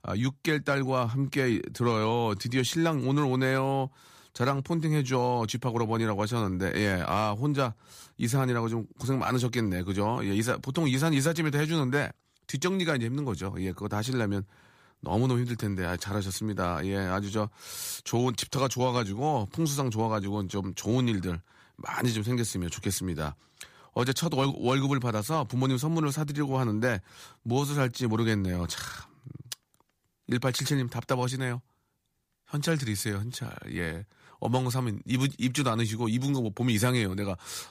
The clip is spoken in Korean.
아, 육개딸과 함께 들어요. 드디어 신랑 오늘 오네요. 자랑 폰팅해 줘 집하고러 번이라고 하셨는데 예아 혼자 이사하느라고좀 고생 많으셨겠네 그죠 예 이사, 보통 이사 이사쯤에 도 해주는데 뒷정리가 이제 힘든 거죠 예 그거 다하실려면 너무 너무 힘들 텐데 아, 잘하셨습니다 예 아주 저 좋은 집터가 좋아가지고 풍수상 좋아가지고 좀 좋은 일들. 많이 좀 생겼으면 좋겠습니다. 어제 첫 월급을 받아서 부모님 선물을 사드리고 려 하는데 무엇을 살지 모르겠네요. 참. 1877님 답답하시네요. 현찰 드있어요 현찰. 예. 어마어마한 거 사면 입, 입지도 않으시고 입은 거 보면 이상해요. 내가,